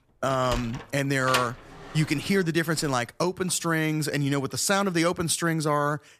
um and there are you can hear the difference in like open strings and you know what the sound of the open strings are